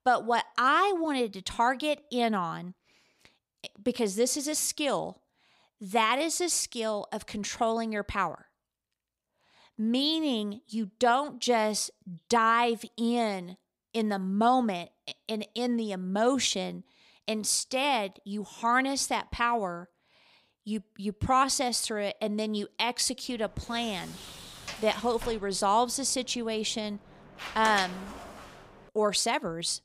But what I wanted to target in on because this is a skill that is a skill of controlling your power meaning you don't just dive in in the moment and in, in the emotion instead you harness that power you you process through it and then you execute a plan that hopefully resolves the situation um, or severs